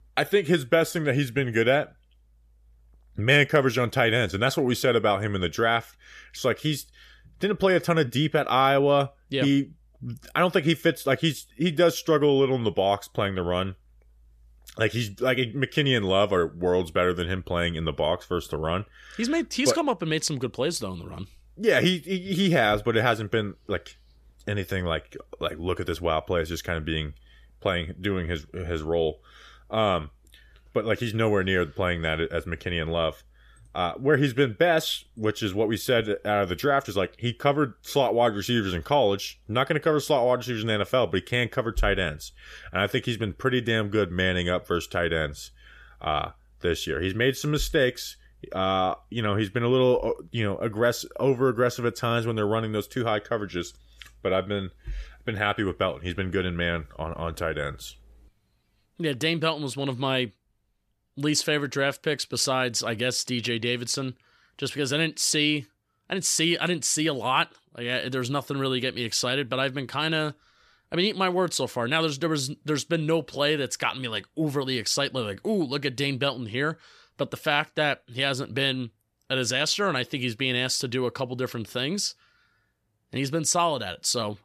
I think his best thing that he's been good at man coverage on tight ends, and that's what we said about him in the draft. It's like he's didn't play a ton of deep at Iowa. Yep. He I don't think he fits like he's he does struggle a little in the box playing the run. Like he's like a McKinney and Love are worlds better than him playing in the box versus the run. He's made he's but, come up and made some good plays though in the run. Yeah, he, he he has, but it hasn't been like anything like like look at this wild play, it's just kind of being playing doing his his role. Um but like he's nowhere near playing that as McKinney and Love. Uh, where he's been best, which is what we said out of the draft, is like he covered slot wide receivers in college. Not going to cover slot wide receivers in the NFL, but he can cover tight ends, and I think he's been pretty damn good manning up versus tight ends uh, this year. He's made some mistakes, uh, you know. He's been a little, you know, aggress- aggressive, over aggressive at times when they're running those two high coverages. But I've been been happy with Belton. He's been good in man on on tight ends. Yeah, Dame Belton was one of my least favorite draft picks besides i guess dj davidson just because i didn't see i didn't see i didn't see a lot like, I, there's nothing really get me excited but i've been kind of i mean eating my words so far now there's there was, there's been no play that's gotten me like overly excited like ooh look at dane belton here but the fact that he hasn't been a disaster and i think he's being asked to do a couple different things and he's been solid at it so